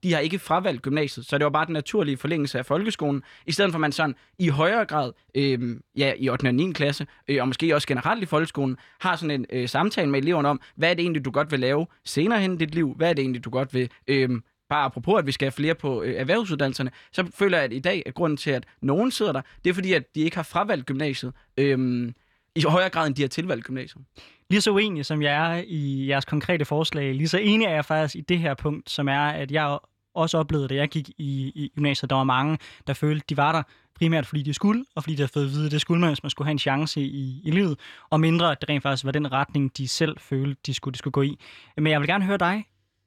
de har ikke fravalgt gymnasiet. Så det var bare den naturlige forlængelse af folkeskolen. I stedet for at man sådan, i højere grad øh, ja, i 8. Øh, og 9. klasse. Det er også generelt i folkeskolen, har sådan en øh, samtale med eleverne om, hvad er det egentlig, du godt vil lave senere hen i dit liv? Hvad er det egentlig, du godt vil? Øhm, bare apropos, at vi skal have flere på øh, erhvervsuddannelserne, så føler jeg, at i dag er grunden til, at nogen sidder der, det er fordi, at de ikke har fravalgt gymnasiet øhm, i højere grad, end de har tilvalgt gymnasiet. Lige så uenig som jeg er i jeres konkrete forslag, lige så enig er jeg faktisk i det her punkt, som er, at jeg også oplevede, da jeg gik i, i, gymnasiet, der var mange, der følte, de var der primært, fordi de skulle, og fordi de havde fået at vide, at det skulle man, hvis man skulle have en chance i, i, livet, og mindre, at det rent faktisk var den retning, de selv følte, de skulle, de skulle gå i. Men jeg vil gerne høre dig,